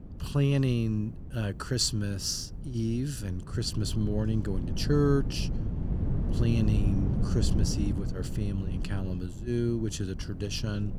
Planning uh, Christmas Eve and Christmas morning, going to church, planning Christmas Eve with our family in Kalamazoo, which is a tradition.